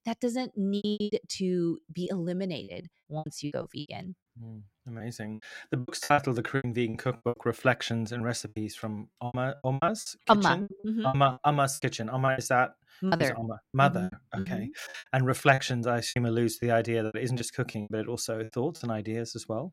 that doesn't need to be eliminated once you go vegan. Mm. Amazing. The book's titled The Korean Vegan Cookbook Reflections and Recipes from Oma, Oma's Kitchen. Oma. Mm-hmm. Oma, Oma's Kitchen. Oma, is that? Mother. Oma? Mother. Mm-hmm. Okay. Mm-hmm. And reflections, I assume, alludes to the idea that it isn't just cooking, but it also thoughts and ideas as well.